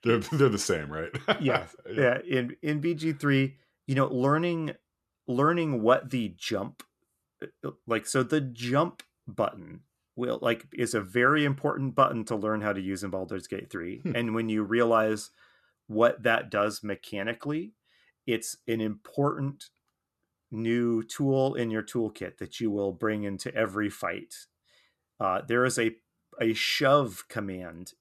yeah uh, they're, they're the same right yeah yeah in in bg3 you know learning learning what the jump like so the jump button will like is a very important button to learn how to use in Baldur's Gate 3 and when you realize what that does mechanically it's an important new tool in your toolkit that you will bring into every fight uh, there is a a shove command